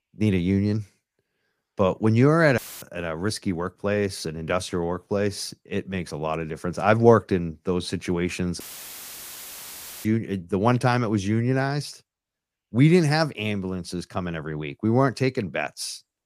need a union but when you're at at a risky workplace an industrial workplace it makes a lot of difference i've worked in those situations you the one time it was unionized we didn't have ambulances coming every week we weren't taking bets